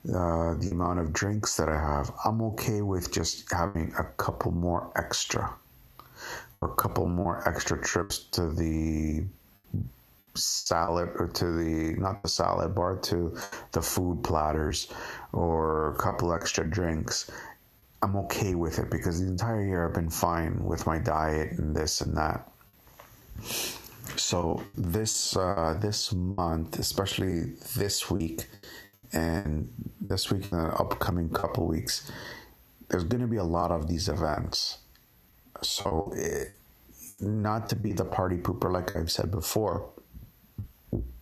uh, the amount of drinks that I have. I'm okay with just having a couple more extra or a couple more extra trips to the Salad or to the not the salad bar to the food platters or a couple extra drinks. I'm okay with it because the entire year I've been fine with my diet and this and that. So this uh this month, especially this week and this week and the upcoming couple weeks, there's going to be a lot of these events. So it, not to be the party pooper, like I've said before